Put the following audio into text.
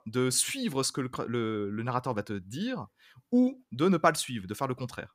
de suivre ce que le, le, le narrateur va te dire ou de ne pas le suivre, de faire le contraire.